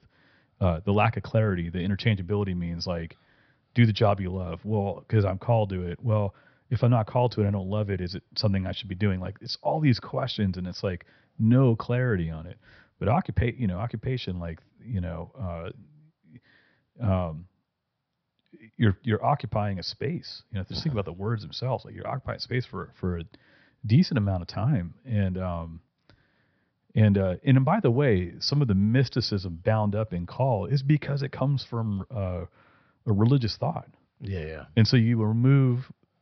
uh, the lack of clarity, the interchangeability means like, do the job you love. Well, because I'm called to it. Well, if I'm not called to it, I don't love it. Is it something I should be doing? Like, it's all these questions, and it's like no clarity on it. But occupy, you know, occupation, like you know, uh, um, you're you're occupying a space. You know, if mm-hmm. just think about the words themselves. Like, you're occupying space for for a decent amount of time, and um. And, uh, and, and by the way, some of the mysticism bound up in Call is because it comes from uh, a religious thought. Yeah, yeah, And so you remove